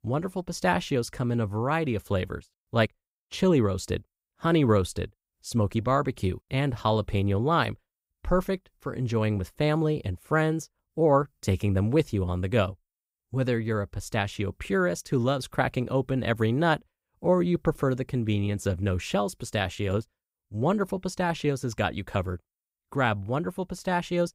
Wonderful pistachios come in a variety of flavors. Like chili roasted, honey roasted, smoky barbecue, and jalapeno lime, perfect for enjoying with family and friends or taking them with you on the go. Whether you're a pistachio purist who loves cracking open every nut or you prefer the convenience of no shells pistachios, Wonderful Pistachios has got you covered. Grab Wonderful Pistachios